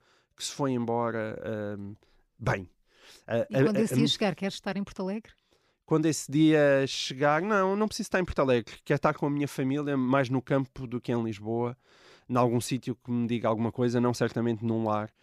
que se foi embora. Hum, bem. E quando a, esse dia chegar, queres estar em Porto Alegre? Quando esse dia chegar, não, não preciso estar em Porto Alegre, quero estar com a minha família mais no campo do que em Lisboa, em algum sítio que me diga alguma coisa, não certamente num lar.